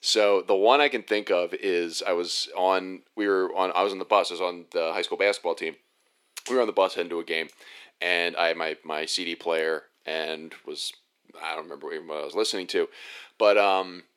so the one i can think of is i was on we were on i was on the bus i was on the high school basketball team we were on the bus heading to a game and i had my, my cd player and was i don't remember what, even what i was listening to but um